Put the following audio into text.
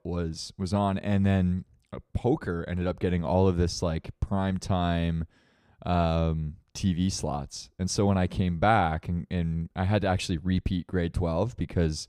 was was on, and then uh, poker ended up getting all of this like primetime time um, TV slots. And so when I came back, and, and I had to actually repeat grade twelve because